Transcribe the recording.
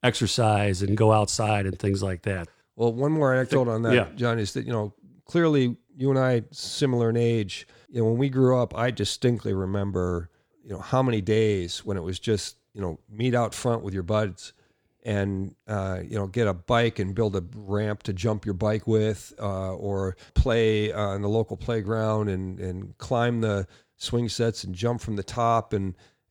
exercise and go outside and things like that. Well one more anecdote on that, yeah. John, is that you know, clearly you and I similar in age you know, when we grew up I distinctly remember you know how many days when it was just you know meet out front with your buds and uh, you know get a bike and build a ramp to jump your bike with uh, or play on uh, the local playground and, and climb the swing sets and jump from the top and